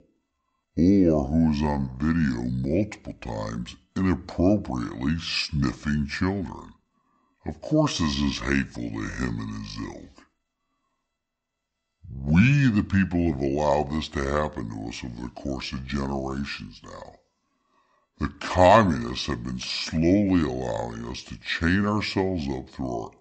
or who is on video multiple times inappropriately sniffing children. Of course this is hateful to him and his ilk we the people have allowed this to happen to us over the course of generations now the communists have been slowly allowing us to chain ourselves up through our